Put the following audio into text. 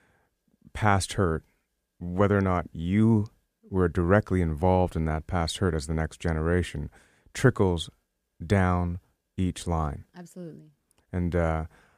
past hurt, whether or not you were directly involved in that past hurt as the next generation, trickles down each line. Absolutely. And uh,